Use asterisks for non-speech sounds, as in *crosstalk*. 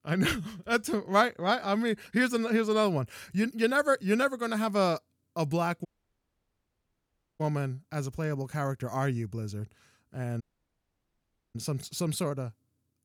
I know, *laughs* That's, right, right. I mean, here's, an, here's another one. You you never you're never gonna have a, a black woman as a playable character, are you, Blizzard? And some some sort of